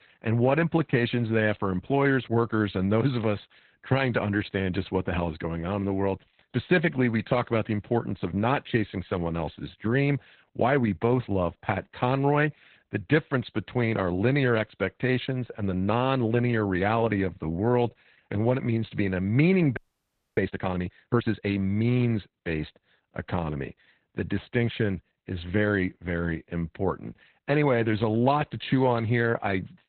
and what implications they have for employers, workers, and those of us trying to understand just what the hell is going on in the world. Specifically, we talk about the importance of not chasing someone else's dream, why we both love Pat Conroy, the difference between our linear expectations and the nonlinear reality of the world, and what it means to be in a meaning based economy versus a means based economy the distinction is very very important anyway there's a lot to chew on here i